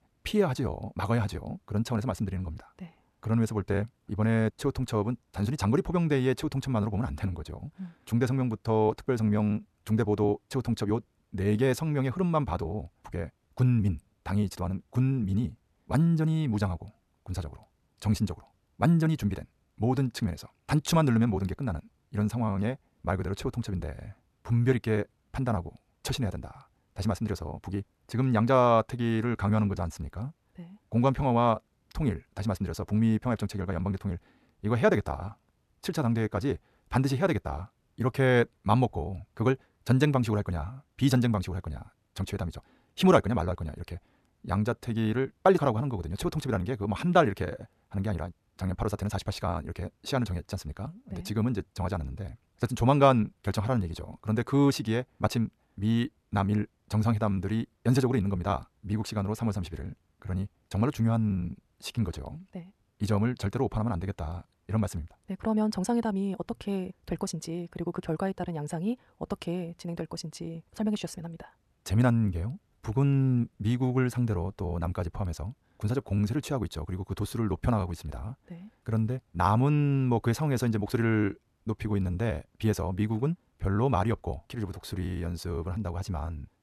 피해야 하지요 막아야 하지요 그런 차원에서 말씀드리는 겁니다 네. 그런 의미에서 볼때 이번에 최후 통첩은 단순히 장거리 포병 대의 최후 통첩만으로 보면 안 되는 거죠 중대성명부터 음. 특별성명 중대 특별 보도 최후 통첩 요 내게 성명의 흐름만 봐도 북의 군민, 당이 지도하는 군민이 완전히 무장하고 군사적으로, 정신적으로, 완전히 준비된 모든 측면에서 단추만 누르면 모든 게 끝나는 이런 상황에 말 그대로 최후통첩인데 분별 있게 판단하고 처신해야 된다. 다시 말씀드려서 북이 지금 양자태기를 강요하는 거지 않습니까? 공관 평화와 통일 다시 말씀드려서 북미 평화협정 체결과 연방제 통일 이거 해야 되겠다. 7차 당대까지 회 반드시 해야 되겠다. 이렇게 마음 먹고 그걸 전쟁 방식으로 할 거냐, 비전쟁 방식으로 할 거냐 정치 회담이죠. 힘으로 할 거냐, 말로 할 거냐 이렇게 양자택기를 빨리 가라고 하는 거거든요. 최후통첩이라는 게그뭐한달 이렇게 하는 게 아니라. 작년 팔월 사태는 사십팔 시간 이렇게 시간을 정했지 않습니까? 근데 네. 네, 지금은 이제 정하지 않았는데 어쨌든 조만간 결정하라는 얘기죠. 그런데 그 시기에 마침 미남일 정상회담들이 연쇄적으로 있는 겁니다. 미국 시간으로 삼월 삼십일일. 그러니 정말로 중요한 시기인 거죠. 네. 이 점을 절대로 오판하면 안 되겠다 이런 말씀입니다. 네. 그러면 정상회담이 어떻게? 될 것인지 그리고 그 결과에 따른 양상이 어떻게 진행될 것인지 설명해 주셨으면 합니다. 재미난 게요. 북은 미국을 상대로 또 남까지 포함해서 군사적 공세를 취하고 있죠. 그리고 그 도수를 높여나가고 있습니다. 네. 그런데 남은 뭐그 상황에서 이제 목소리를 높이고 있는데 비해서 미국은 별로 말이 없고 키르즈부 독수리 연습을 한다고 하지만.